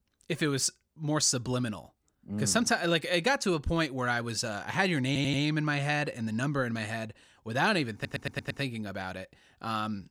if it was more subliminal because mm. sometimes, like, it got to a point where I was, uh, I had your name in my head and the number in my head without even thinking about it. Um,